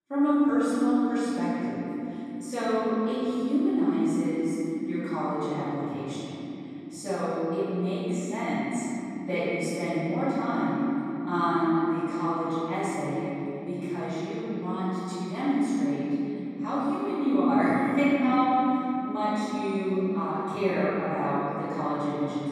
from a personal perspective. So it humanizes your college application. So it makes sense. That you spend more time on the college essay because you want to demonstrate how human you are and how much you uh, care about the college admissions